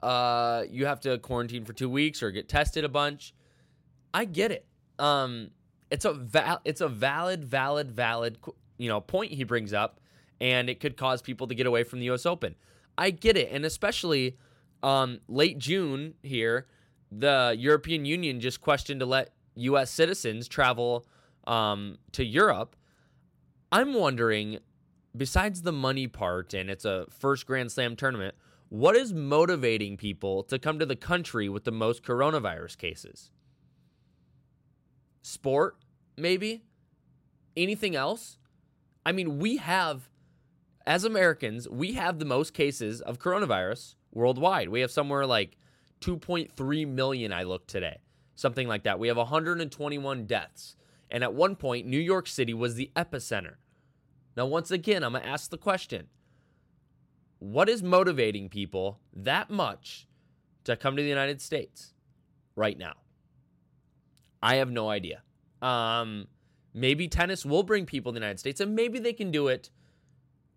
you have to quarantine for two weeks or get tested a bunch. I get it. Um, it's a val- it's a valid, valid, valid you know point he brings up, and it could cause people to get away from the U.S. Open. I get it, and especially um, late June here, the European Union just questioned to let U.S. citizens travel. Um, to Europe I'm wondering besides the money part and it's a first grand slam tournament what is motivating people to come to the country with the most coronavirus cases sport maybe anything else I mean we have as Americans we have the most cases of coronavirus worldwide we have somewhere like 2.3 million I look today something like that we have 121 deaths and at one point, New York City was the epicenter. Now, once again, I'm going to ask the question what is motivating people that much to come to the United States right now? I have no idea. Um, maybe tennis will bring people to the United States and maybe they can do it